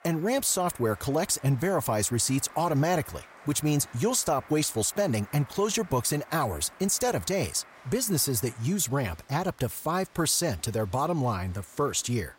And RAMP software collects and verifies receipts automatically, which means you'll stop wasteful spending and close your books in hours instead of days. Businesses that use RAMP add up to 5% to their bottom line the first year.